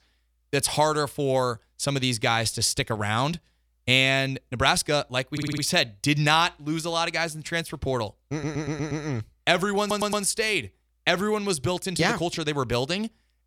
that's harder for some of these guys to stick around. And Nebraska, like we said, did not lose a lot of guys in the transfer portal. Mm-mm. Everyone stayed. Everyone was built into yeah. the culture they were building.